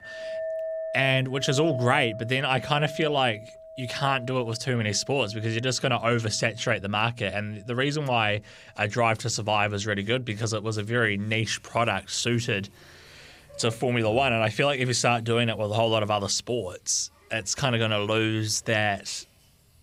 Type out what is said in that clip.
and which is all great. But then I kind of feel like you can't do it with too many sports because you're just going to oversaturate the market. And the reason why a drive to survive is really good because it was a very niche product suited to Formula One. And I feel like if you start doing it with a whole lot of other sports, it's kind of going to lose that.